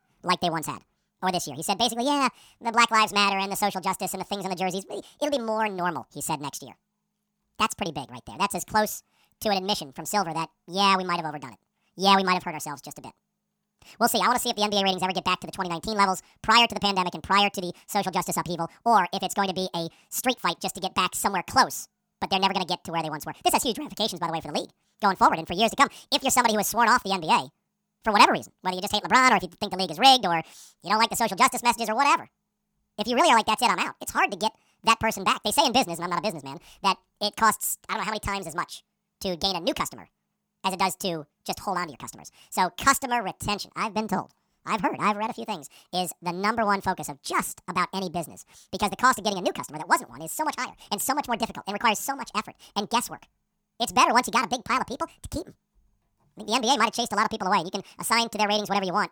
like they once had or this year. He said basically, yeah, the Black Lives Matter and the social justice and the things on the jerseys, it'll be more normal, he said, next year. That's pretty big right there. That's as close to an admission from Silver that, yeah, we might have overdone it. Yeah, we might have hurt ourselves just a bit. We'll see. I want to see if the NBA ratings ever get back to the 2019 levels prior to the pandemic and prior to the social justice upheaval, or if it's going to be a street fight just to get back somewhere close, but they're never going to get to where they once were. This has huge ramifications, by the way, for the league going forward and for years to come. If you're somebody who has sworn off the NBA for whatever reason, whether you just hate LeBron or if you think the league is rigged or. You don't like the social justice messages or whatever. If you really are like, that's it, I'm out, it's hard to get that person back. They say in business, and I'm not a businessman, that it costs I don't know how many times as much to gain a new customer as it does to just hold on to your customers. So, customer retention. I've been told, I've heard, I've read a few things. Is the number one focus of just about any business because the cost of getting a new customer that wasn't one is so much higher and so much more difficult and requires so much effort and guesswork. It's better once you got a big pile of people to keep them. I think the NBA might have chased a lot of people away and you can assign to their ratings whatever you want,